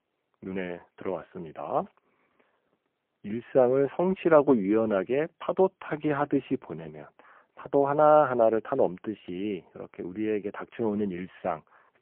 눈에 들어왔습니다. 일상을 성실하고 유연하게 파도 타기 하듯이 보내면 파도 하나 하나를 타 넘듯이 그렇게 우리에게 닥쳐오는 일상